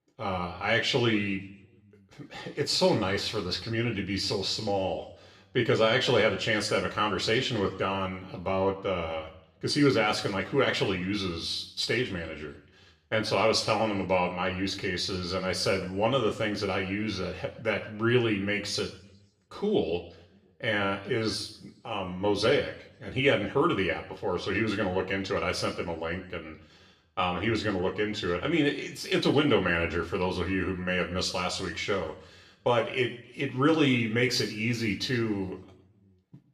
I actually it's so nice for this community to be so small because I actually had a chance to have a conversation with Don about uh cuz he was asking like who actually uses stage manager and so i was telling him about my use cases and i said one of the things that i use that, that really makes it cool is um, mosaic and he hadn't heard of the app before so he was going to look into it i sent him a link and um, he was going to look into it i mean it's, it's a window manager for those of you who may have missed last week's show but it, it really makes it easy to